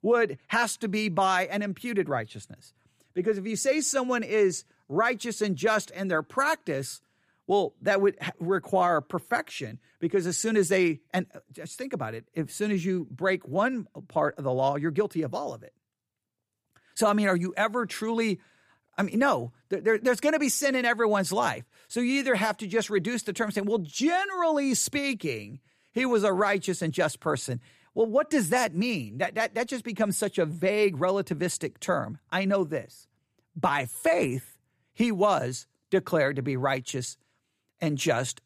would has to be by an imputed righteousness because if you say someone is righteous and just in their practice well, that would require perfection, because as soon as they, and just think about it, as soon as you break one part of the law, you're guilty of all of it. so, i mean, are you ever truly, i mean, no, there, there's going to be sin in everyone's life. so you either have to just reduce the term saying, well, generally speaking, he was a righteous and just person. well, what does that mean? That that, that just becomes such a vague relativistic term. i know this. by faith, he was declared to be righteous. And just,